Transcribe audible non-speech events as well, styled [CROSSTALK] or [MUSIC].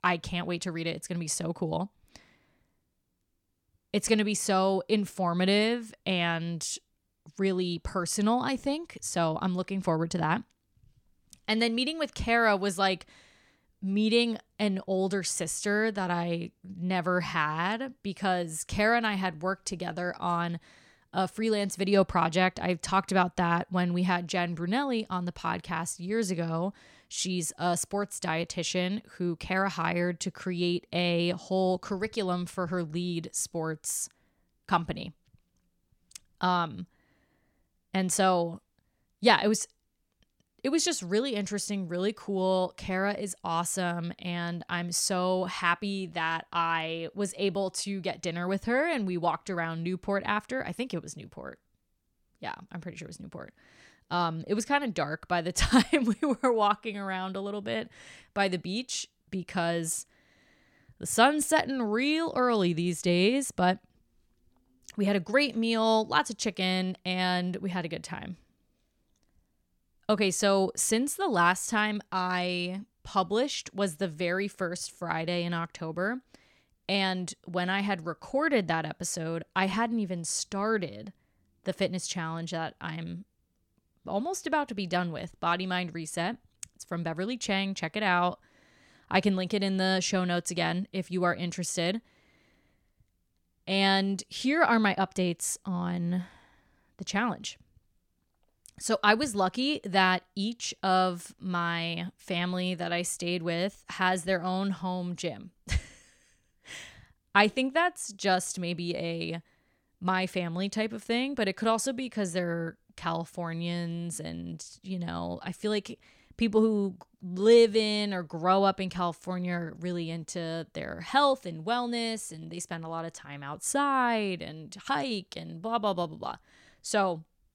I can't wait to read it. It's going to be so cool, it's going to be so informative and really personal, I think. So, I'm looking forward to that. And then, meeting with Kara was like meeting an older sister that I never had because Kara and I had worked together on. A freelance video project. I've talked about that when we had Jen Brunelli on the podcast years ago. She's a sports dietitian who Kara hired to create a whole curriculum for her lead sports company. Um, and so yeah, it was. It was just really interesting, really cool. Kara is awesome. And I'm so happy that I was able to get dinner with her and we walked around Newport after. I think it was Newport. Yeah, I'm pretty sure it was Newport. Um, it was kind of dark by the time we were walking around a little bit by the beach because the sun's setting real early these days, but we had a great meal, lots of chicken, and we had a good time. Okay, so since the last time I published was the very first Friday in October. And when I had recorded that episode, I hadn't even started the fitness challenge that I'm almost about to be done with Body Mind Reset. It's from Beverly Chang. Check it out. I can link it in the show notes again if you are interested. And here are my updates on the challenge. So, I was lucky that each of my family that I stayed with has their own home gym. [LAUGHS] I think that's just maybe a my family type of thing, but it could also be because they're Californians. And, you know, I feel like people who live in or grow up in California are really into their health and wellness, and they spend a lot of time outside and hike and blah, blah, blah, blah, blah. So,